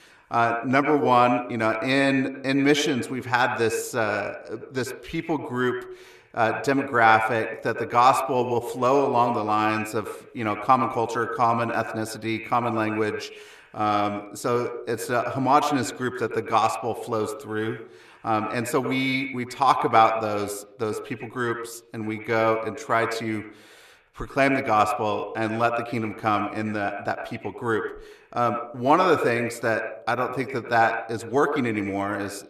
Uh Number one, you know, in in missions, we've had this uh this people group. Uh, demographic that the gospel will flow along the lines of you know common culture, common ethnicity, common language. Um, so it's a homogenous group that the gospel flows through, um, and so we we talk about those those people groups and we go and try to proclaim the gospel and let the kingdom come in the, that people group. Um, one of the things that I don't think that that is working anymore is